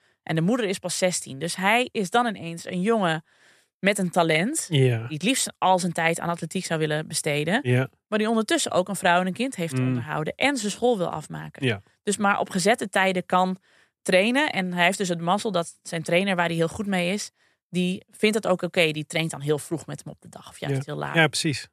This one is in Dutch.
En de moeder is pas zestien. Dus hij is dan ineens een jongen. Met een talent, ja. Die het liefst al zijn tijd aan atletiek zou willen besteden, ja, maar die ondertussen ook een vrouw en een kind heeft te mm. onderhouden en zijn school wil afmaken. Ja, dus maar op gezette tijden kan trainen en hij heeft dus het mazzel dat zijn trainer waar hij heel goed mee is, die vindt dat ook oké. Okay. Die traint dan heel vroeg met hem op de dag, of ja, het heel laat. Ja, precies.